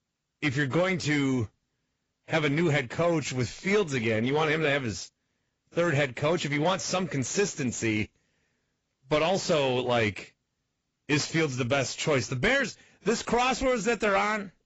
if you're going to have a new head coach with fields again you want him to have his third head coach if you want some consistency but also like is fields the best choice the bears this crosswords that they're on